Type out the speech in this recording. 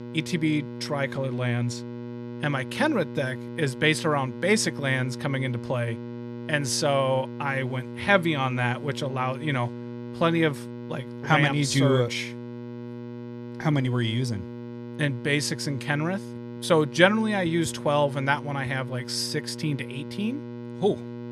ETB tricolored lands. And my Kenrith deck is based around basic lands coming into play. And so I went heavy on that, which allowed, you know, plenty of like ramp how many do you, How many were you using? And basics in Kenrith. So generally I use 12, and that one I have like 16 to 18. Oh.